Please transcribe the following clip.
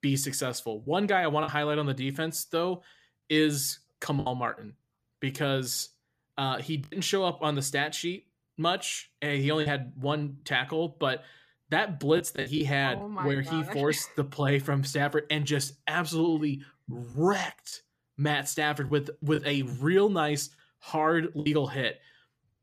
be successful one guy i want to highlight on the defense though is kamal martin because uh he didn't show up on the stat sheet much and he only had one tackle but that blitz that he had oh where God. he forced the play from Stafford and just absolutely wrecked Matt Stafford with with a real nice hard legal hit.